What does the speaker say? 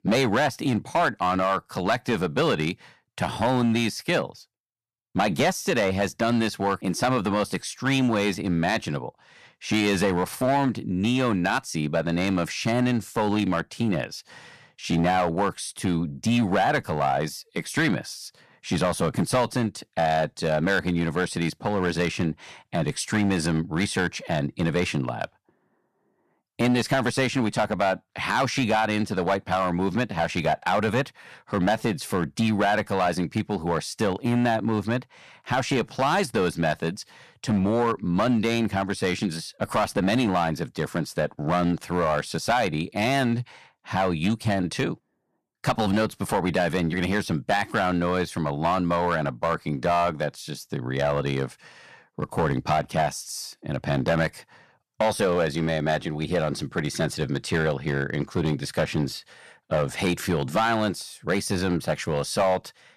may rest in part on our collective ability to hone these skills. My guest today has done this work in some of the most extreme ways imaginable. She is a reformed neo Nazi by the name of Shannon Foley Martinez. She now works to de-radicalize extremists. She's also a consultant at American University's Polarization and Extremism Research and Innovation Lab. In this conversation, we talk about how she got into the white power movement, how she got out of it, her methods for de radicalizing people who are still in that movement, how she applies those methods to more mundane conversations across the many lines of difference that run through our society, and how you can too. A couple of notes before we dive in. You're going to hear some background noise from a lawnmower and a barking dog. That's just the reality of recording podcasts in a pandemic. Also, as you may imagine, we hit on some pretty sensitive material here, including discussions of hate fueled violence, racism, sexual assault,